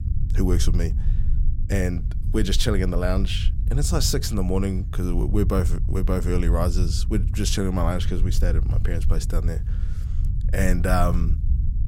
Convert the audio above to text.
who works with me. And we're just chilling in the lounge. And it's like six in the morning because we're both, we're both early risers. We're just chilling in my lounge because we stayed at my parents' place down there. And. Um,